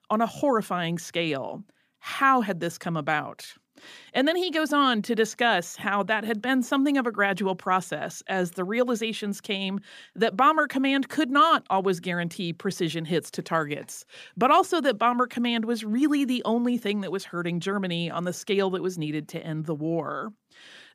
on a horrifying scale how had this come about and then he goes on to discuss how that had been something of a gradual process as the realizations came that Bomber Command could not always guarantee precision hits to targets, but also that Bomber Command was really the only thing that was hurting Germany on the scale that was needed to end the war.